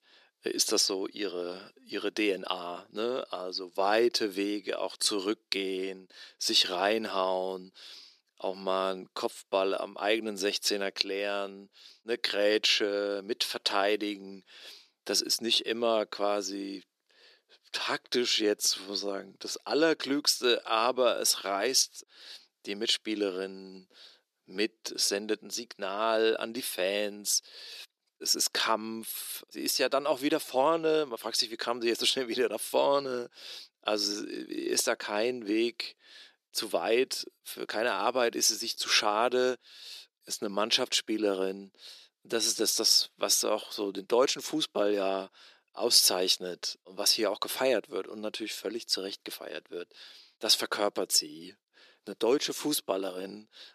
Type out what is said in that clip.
ist das so ihre, ihre DNA. Ne? Also weite Wege auch zurückgehen, sich reinhauen, auch mal einen Kopfball am eigenen 16 erklären, eine Grätsche mitverteidigen. Das ist nicht immer quasi taktisch jetzt sozusagen das Allerklügste, aber es reißt. Die Mitspielerin mit sendet ein Signal an die Fans. Es ist Kampf. Sie ist ja dann auch wieder vorne. Man fragt sich, wie kam sie jetzt so schnell wieder nach vorne? Also ist da kein Weg zu weit. Für keine Arbeit ist sie sich zu schade. Es ist eine Mannschaftsspielerin. Das ist das, was auch so den deutschen Fußball ja auszeichnet, was hier auch gefeiert wird und natürlich völlig zu Recht gefeiert wird. Das verkörpert sie. Eine deutsche Fußballerin